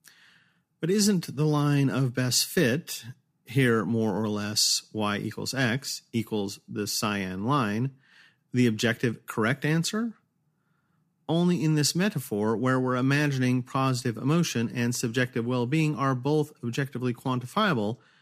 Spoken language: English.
But isn't the line of best fit, here more or less y equals x equals the cyan line, the objective correct answer? Only in this metaphor, where we're imagining positive emotion and subjective well being are both objectively quantifiable.